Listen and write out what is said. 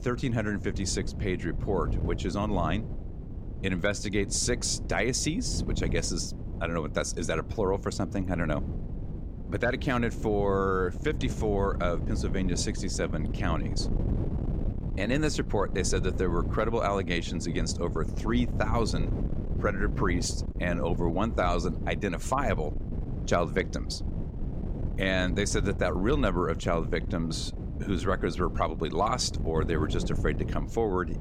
1356-page report, which is online. it investigates six dioceses, which i guess is, i don't know, what that's, is that a plural for something? i don't know. but that accounted for 54 of pennsylvania's 67 counties. and in this report, they said that there were credible allegations against over 3,000 predator priests and over 1,000 identifiable child victims. and they said that that real number of child victims, Whose records were probably lost or they were just afraid to come forward